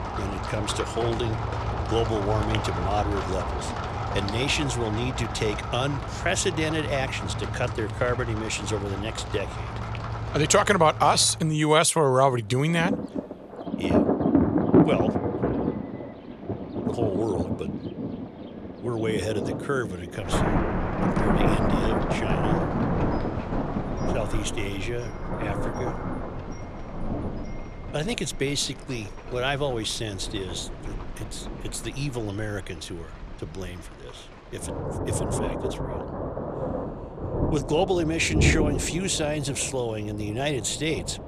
when it comes to holding Global warming to moderate levels, and nations will need to take unprecedented actions to cut their carbon emissions over the next decade. Are they talking about us in the U.S., where we're already doing that? Yeah. Well, the whole world, but we're way ahead of the curve when it comes to compared to India or China or Southeast Asia or Africa i think it's basically what i've always sensed is that it's, it's the evil americans who are to blame for this, if, it, if in fact it's real. with global emissions showing few signs of slowing in the united states,